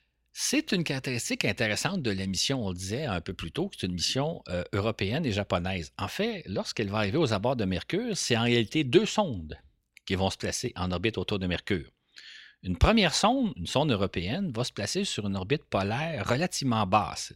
C'est une caractéristique intéressante de la mission, on le disait un peu plus tôt, que c'est une mission euh, européenne et japonaise. En fait, lorsqu'elle va arriver aux abords de Mercure, c'est en réalité deux sondes qui vont se placer en orbite autour de Mercure. Une première sonde, une sonde européenne, va se placer sur une orbite polaire relativement basse.